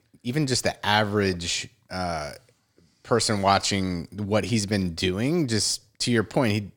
even just the average uh, person watching what he's been doing, just to your point, he